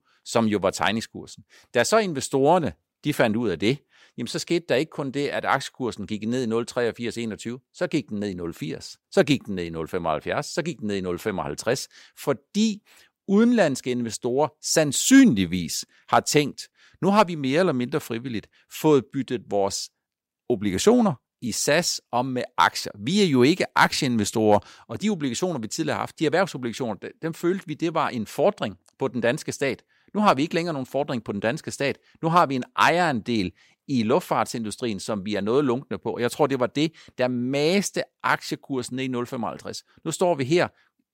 som jo var tegningskursen. Da så investorerne de fandt ud af det, jamen så skete der ikke kun det, at aktiekursen gik ned i 0,8321, så gik den ned i 0,80, så gik den ned i 0,75, så gik den ned i 0,55, fordi udenlandske investorer sandsynligvis har tænkt, nu har vi mere eller mindre frivilligt fået byttet vores obligationer, i SAS om med aktier. Vi er jo ikke aktieinvestorer, og de obligationer, vi tidligere har haft, de erhvervsobligationer, dem følte vi, det var en fordring på den danske stat. Nu har vi ikke længere nogen fordring på den danske stat. Nu har vi en ejerandel i luftfartsindustrien, som vi er noget på. Jeg tror, det var det, der maste aktiekursen i 055. Nu står vi her